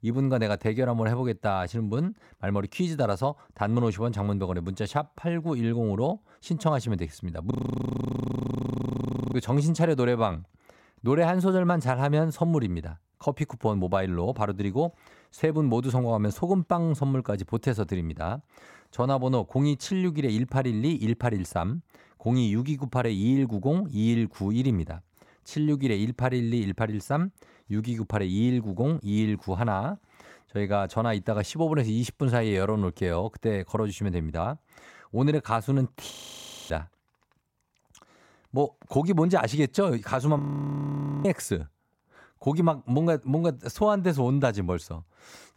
이분과 내가 대결 한번 해보겠다 하시는 분, 말머리 퀴즈 달아서 단문 50원 장문 병원에 문자 샵 8910으로 신청하시면 되겠습니다. 문자로만 그리고 정신차려 노래방. 노래 한 소절만 잘하면 선물입니다. 커피 쿠폰 모바일로 바로 드리고 세분 모두 성공하면 소금빵 선물까지 보태서 드립니다. 전화번호 02761-1812-1813 026298-2190-2191입니다. 761-1812-1813 6298-2190-2191 저희가 전화 있다가 15분에서 20분 사이에 열어놓을게요. 그때 걸어주시면 됩니다. 오늘의 가수는 티맥스입니다. 뭐 곡이 뭔지 아시겠죠? 가수만 티맥스 고기 막 뭔가 뭔가 소환돼서 온다지 벌써.